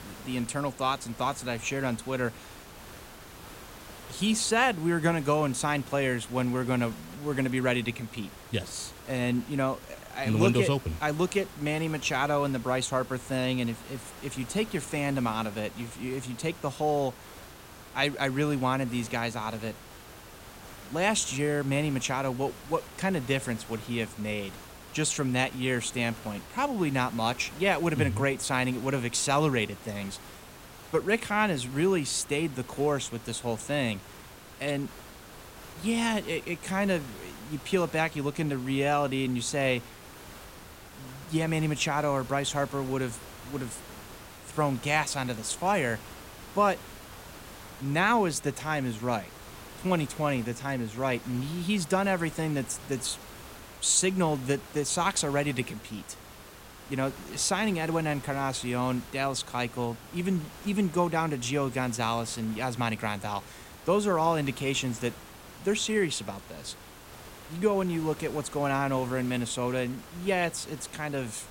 the internal thoughts and thoughts that I've shared on Twitter. He said we were going to go and sign players when we're going to we're going to be ready to compete. Yes, and you know, I and the look windows at, open. I look at Manny Machado and the Bryce Harper thing, and if, if, if you take your fandom out of it, if you, if you take the whole, I, I really wanted these guys out of it. Last year, Manny Machado, what, what kind of difference would he have made just from that year standpoint? Probably not much. Yeah, it would have been mm-hmm. a great signing. It would have accelerated things. But Rick Hahn has really stayed the course with this whole thing. And yeah, it, it kind of, you peel it back, you look into reality, and you say, yeah, Manny Machado or Bryce Harper would have, would have thrown gas onto this fire. But now is the time is right. 2020, the time is right, and he's done everything that's that's signaled that the Sox are ready to compete. You know, signing Edwin Encarnacion, Dallas Keuchel, even even go down to Gio Gonzalez and Yasmani Grandal, those are all indications that they're serious about this. You go and you look at what's going on over in Minnesota, and yeah, it's it's kind of